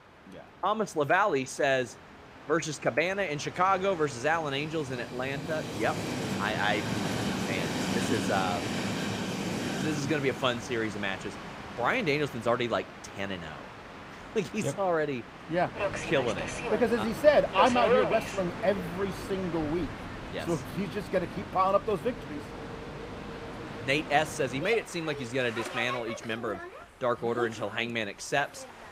Yeah. Thomas Lavallee says versus Cabana in Chicago versus Allen Angels in Atlanta. Yep. I, I, man, this is, uh, this is going to be a fun series of matches. Brian Danielson's already like 10 and 0. like he's yep. already, yeah, killing it. Because as uh, he said, I'm out here wrestling every single week. Yeah. So he's just going to keep piling up those victories. Nate S says he made it seem like he's going to dismantle each member of dark order until hangman accepts